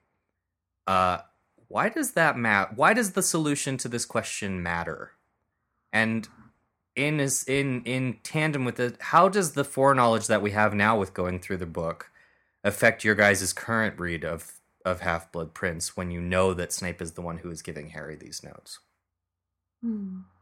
uh why does that matter? Why does the solution to this question matter? And in, his, in, in tandem with it, how does the foreknowledge that we have now, with going through the book, affect your guys' current read of, of Half Blood Prince when you know that Snape is the one who is giving Harry these notes?